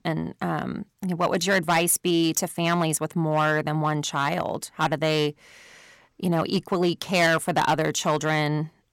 And um, what would your advice be to families with more than one child? How do they, you know, equally care for the other children